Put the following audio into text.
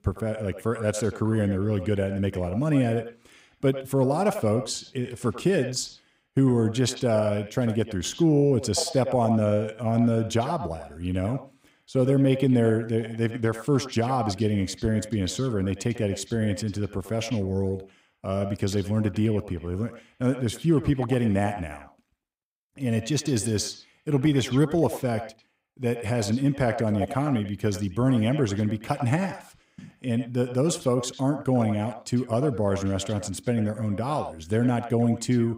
profe- like for, that's their career and they're really good at it and they make a lot of money at it. But for a lot of folks, it, for kids. Who are just uh, trying to get through school. It's a step on the on the job ladder, you know? So they're making their their, their first job is getting experience being a server, and they take that experience into the professional world uh, because they've learned to deal with people. They've learned, now there's fewer people getting that now. And it just is this it'll be this ripple effect that has an impact on the economy because the burning embers are going to be cut in half. And the, those folks aren't going out to other bars and restaurants and spending their own dollars. They're not going to.